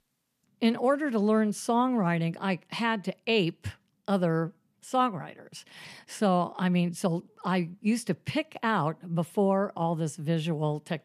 in order to learn songwriting i had to ape other songwriters so i mean so i used to pick out before all this visual